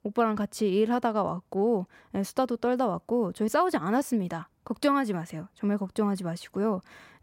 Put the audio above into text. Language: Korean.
오빠랑 같이 일하다가 왔고, 네, 수다도 떨다 왔고, 저희 싸우지 않았습니다. 걱정하지 마세요. 정말 걱정하지 마시고요.